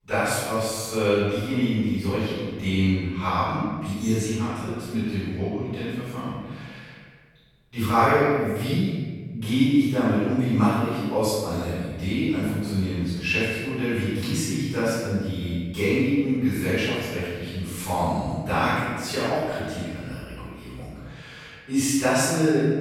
das, was diejenigen, die solche Ideen haben, wie ihr sie hattet mit dem Robo-Ident-Verfahren. Die Frage, wie gehe ich damit um? Wie mache ich aus einer Idee ein funktionierendes Geschäftsmodell? Wie gieße ich das in die gängigen gesellschaftsrechtlichen Formen? Und da gibt es ja auch Kritik an der Regulierung. Ist das eine